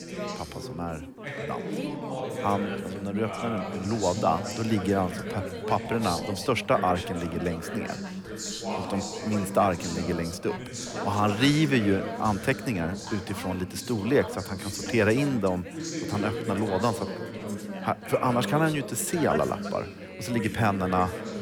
pappa som är pedant. Han, alltså när du öppnar en, en låda, då ligger alltså pe- papperna, de största arken ligger längst ner. Och de minsta arken ligger längst upp. Och han river ju anteckningar utifrån lite storlek så att han kan sortera in dem så att han öppnar lådan. så att för annars kan han ju inte se alla lappar. Och Så ligger pennorna